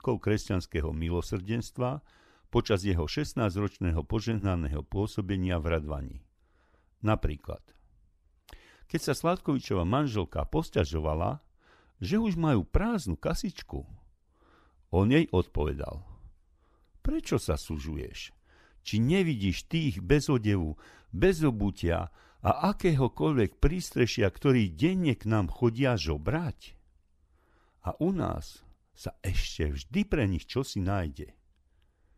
kresťanského milosrdenstva počas jeho 16-ročného požehnaného pôsobenia v Radvaní. Napríklad, keď sa Sládkovičová manželka postažovala, že už majú prázdnu kasičku, on jej odpovedal, prečo sa sužuješ? Či nevidíš tých bez odevu, bez obutia, a akéhokoľvek prístrešia, ktorý denne k nám chodia žobrať. A u nás sa ešte vždy pre nich čosi nájde.